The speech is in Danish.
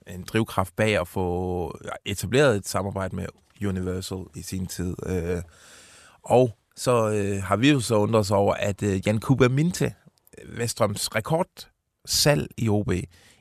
en drivkraft bag at få etableret et samarbejde med Universal i sin tid. Øh, og så øh, har vi jo så undret os over, at øh, Jan Kuba Minte, Vestrøms rekordsal i OB,